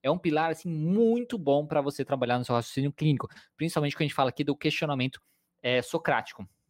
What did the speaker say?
é um pilar assim muito bom para você trabalhar no seu raciocínio clínico, principalmente quando a gente fala aqui do questionamento Socrático,